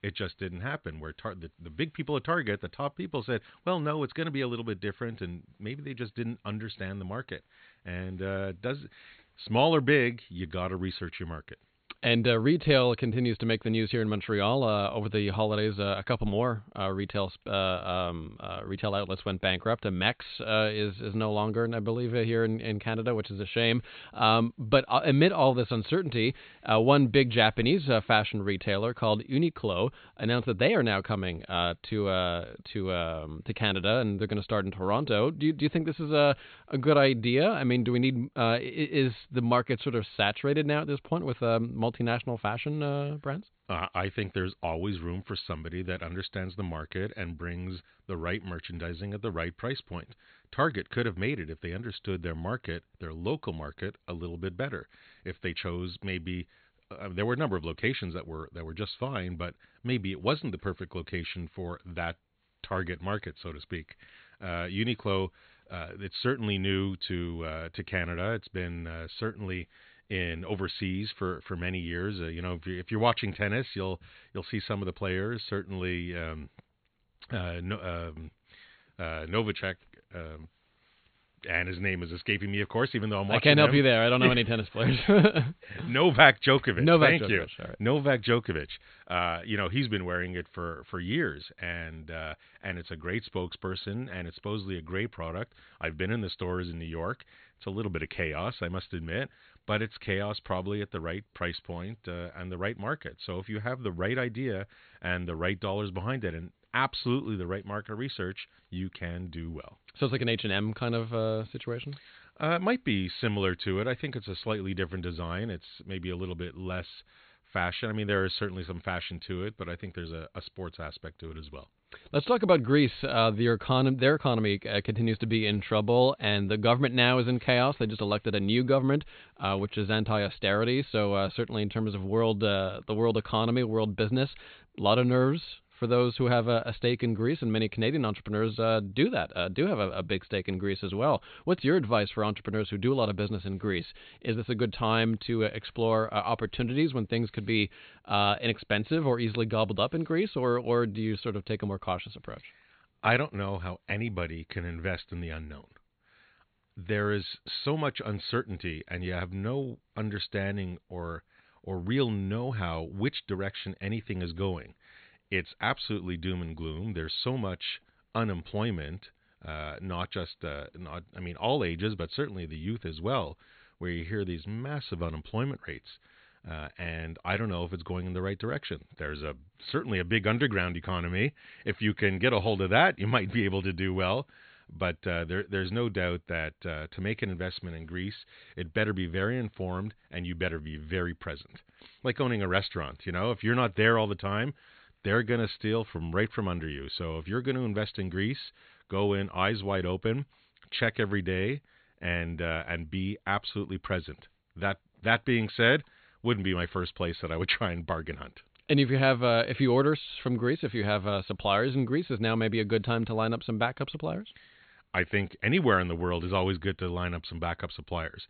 it just didn't happen. Where tar- the, the big people at Target, the top people said, well, no, it's going to be a little bit different, and maybe they just didn't understand the market. And uh, does small or big, you gotta research your market. And uh, retail continues to make the news here in Montreal uh, over the holidays. Uh, a couple more uh, retail sp- uh, um, uh, retail outlets went bankrupt. A MEX uh, is is no longer, I believe, uh, here in, in Canada, which is a shame. Um, but amid all this uncertainty, uh, one big Japanese uh, fashion retailer called Uniqlo announced that they are now coming uh, to uh, to um, to Canada, and they're going to start in Toronto. Do you, do you think this is a, a good idea? I mean, do we need? Uh, is the market sort of saturated now at this point with a um, multi- multinational fashion uh, brands. Uh, I think there's always room for somebody that understands the market and brings the right merchandising at the right price point. Target could have made it if they understood their market, their local market a little bit better. If they chose maybe uh, there were a number of locations that were that were just fine, but maybe it wasn't the perfect location for that target market so to speak. Uh Uniqlo, uh, it's certainly new to uh, to Canada. It's been uh, certainly in overseas for, for many years, uh, you know, if you're, if you're watching tennis, you'll you'll see some of the players. Certainly, um, uh, no, um, uh, Novacek, um, and his name is escaping me, of course. Even though I'm watching, I can't him. help you there. I don't know any tennis players. Novak Djokovic. Novak Thank Djokovic. You. Right. Novak Djokovic. Uh, you know, he's been wearing it for for years, and uh, and it's a great spokesperson, and it's supposedly a great product. I've been in the stores in New York. It's a little bit of chaos, I must admit. But it's chaos, probably at the right price point uh, and the right market. So if you have the right idea and the right dollars behind it, and absolutely the right market research, you can do well. So it's like an H and M kind of uh, situation. Uh, it might be similar to it. I think it's a slightly different design. It's maybe a little bit less fashion. I mean, there is certainly some fashion to it, but I think there's a, a sports aspect to it as well. Let's talk about Greece. Uh, the econo- their economy uh, continues to be in trouble, and the government now is in chaos. They just elected a new government, uh, which is anti austerity. So uh, certainly, in terms of world, uh, the world economy, world business, a lot of nerves. For those who have a, a stake in Greece, and many Canadian entrepreneurs uh, do that, uh, do have a, a big stake in Greece as well. What's your advice for entrepreneurs who do a lot of business in Greece? Is this a good time to explore uh, opportunities when things could be uh, inexpensive or easily gobbled up in Greece, or or do you sort of take a more cautious approach? I don't know how anybody can invest in the unknown. There is so much uncertainty, and you have no understanding or or real know-how which direction anything is going. It's absolutely doom and gloom. There's so much unemployment, uh, not just uh, not, I mean all ages, but certainly the youth as well. Where you hear these massive unemployment rates, uh, and I don't know if it's going in the right direction. There's a certainly a big underground economy. If you can get a hold of that, you might be able to do well. But uh, there, there's no doubt that uh, to make an investment in Greece, it better be very informed, and you better be very present. Like owning a restaurant, you know, if you're not there all the time. They're gonna steal from right from under you. So if you're gonna invest in Greece, go in eyes wide open, check every day, and uh, and be absolutely present. That that being said, wouldn't be my first place that I would try and bargain hunt. And if you have uh, if you orders from Greece, if you have uh, suppliers in Greece, is now maybe a good time to line up some backup suppliers. I think anywhere in the world is always good to line up some backup suppliers.